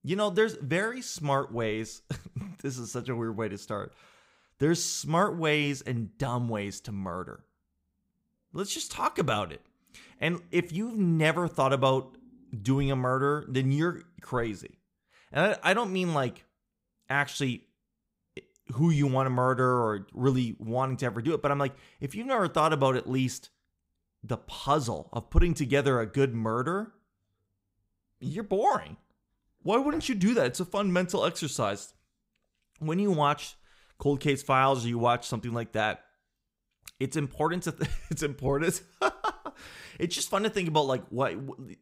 You know, there's very smart ways. this is such a weird way to start. There's smart ways and dumb ways to murder. Let's just talk about it. And if you've never thought about doing a murder, then you're crazy. And I don't mean like actually who you want to murder or really wanting to ever do it, but I'm like, if you've never thought about at least. The puzzle of putting together a good murder—you're boring. Why wouldn't you do that? It's a fun mental exercise. When you watch Cold Case Files or you watch something like that, it's important to—it's th- important. it's just fun to think about, like